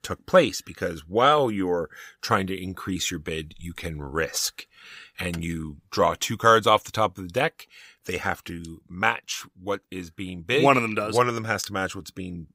took place because while you're trying to increase your bid, you can risk and you draw two cards off the top of the deck. They have to match what is being bid. One of them does. One of them has to match what's being,